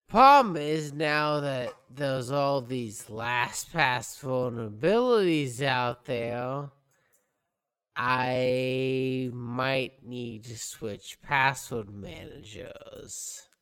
Problem is now that there's all these LastPass vulnerabilities out there. I might need to switch password managers.